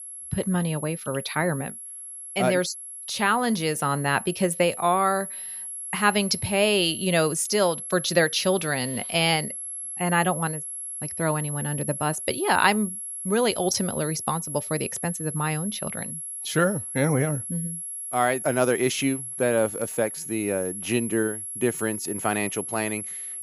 putting money away for retirement and I, there's challenges on that because they are having to pay you know still for their children and and i don't want to like throw anyone under the bus but yeah i'm really ultimately responsible for the expenses of my own children sure yeah we are mm-hmm. All right. Another issue that affects the uh, gender difference in financial planning